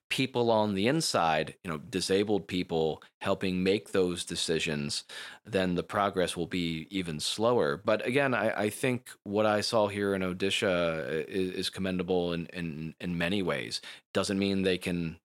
people on the inside, you know, disabled people helping make those decisions, then the progress will be even slower. but again, i, I think what i saw here in odisha is, is commendable in, in, in many ways. doesn't mean they can